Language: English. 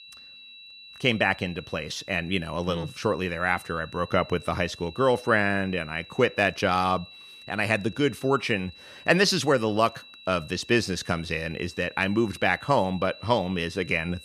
Came back into place. And, you know, a little mm-hmm. shortly thereafter, I broke up with the high school girlfriend and I quit that job. And I had the good fortune. And this is where the luck of this business comes in is that I moved back home, but home is again